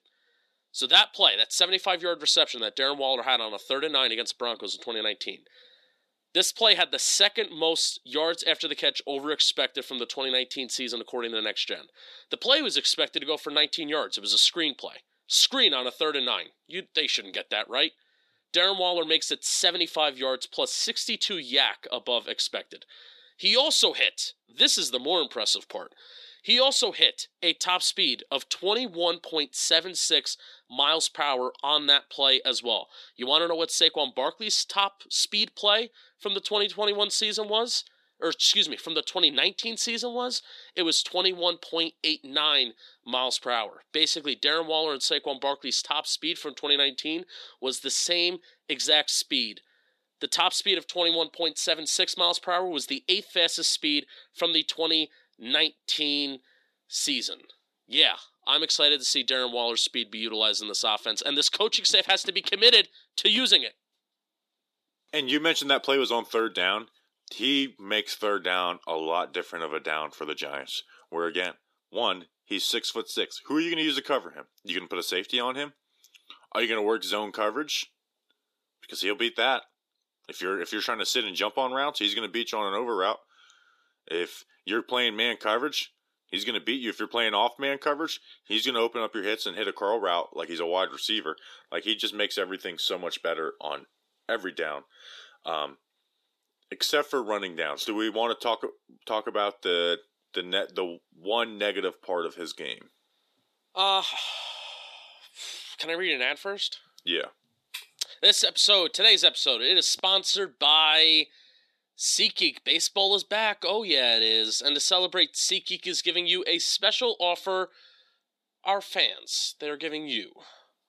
So that play, that 75-yard reception that Darren Waller had on a 3rd and 9 against the Broncos in 2019. This play had the second most yards after the catch over expected from the 2019 season according to the Next Gen. The play was expected to go for 19 yards. It was a screen play. Screen on a 3rd and 9. You they shouldn't get that right. Darren Waller makes it 75 yards plus 62 yak above expected. He also hit. This is the more impressive part. He also hit a top speed of 21.76 miles per hour on that play as well. You want to know what Saquon Barkley's top speed play from the 2021 season was? Or, excuse me, from the 2019 season was? It was 21.89 miles per hour. Basically, Darren Waller and Saquon Barkley's top speed from 2019 was the same exact speed. The top speed of 21.76 miles per hour was the eighth fastest speed from the 2019. 19 season yeah i'm excited to see darren waller's speed be utilized in this offense and this coaching staff has to be committed to using it and you mentioned that play was on third down he makes third down a lot different of a down for the giants where again one he's six foot six who are you going to use to cover him you going to put a safety on him are you going to work zone coverage because he'll beat that if you're if you're trying to sit and jump on routes he's going to beat you on an over route if you're playing man coverage; he's going to beat you. If you're playing off man coverage, he's going to open up your hits and hit a curl route like he's a wide receiver. Like he just makes everything so much better on every down, um, except for running downs. Do we want to talk talk about the the net the one negative part of his game? Uh, can I read an ad first? Yeah. This episode, today's episode, it is sponsored by. SeatGeek baseball is back. Oh, yeah, it is. And to celebrate, SeatGeek is giving you a special offer. Our fans, they're giving you,